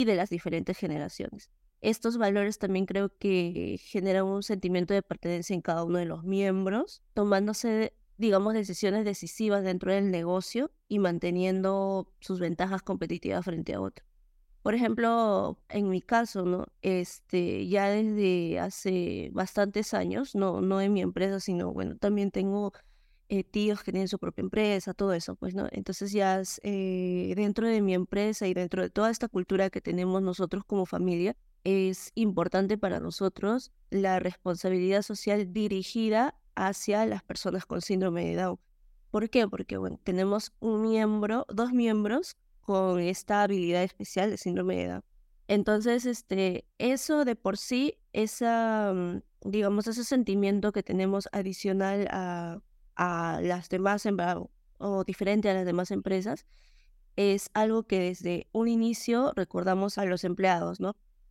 de las diferentes generaciones. Estos valores también creo que generan un sentimiento de pertenencia en cada uno de los miembros, tomándose de digamos decisiones decisivas dentro del negocio y manteniendo sus ventajas competitivas frente a otros. Por ejemplo, en mi caso, no, este, ya desde hace bastantes años, no, no en mi empresa, sino bueno, también tengo eh, tíos que tienen su propia empresa, todo eso, pues, no. Entonces ya eh, dentro de mi empresa y dentro de toda esta cultura que tenemos nosotros como familia es importante para nosotros la responsabilidad social dirigida hacia las personas con síndrome de Down. ¿Por qué? Porque bueno, tenemos un miembro, dos miembros con esta habilidad especial de síndrome de Down. Entonces, este, eso de por sí, esa, digamos, ese sentimiento que tenemos adicional a, a las demás o, o diferente a las demás empresas, es algo que desde un inicio recordamos a los empleados, ¿no?